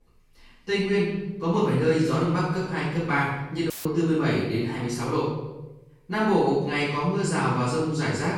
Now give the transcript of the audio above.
Tây Nguyên có mưa vài nơi, gió đông bắc cấp 2 cấp 3, nhiệt độ từ 17 đến 26 độ. Nam Bộ ngày có mưa rào và rông rải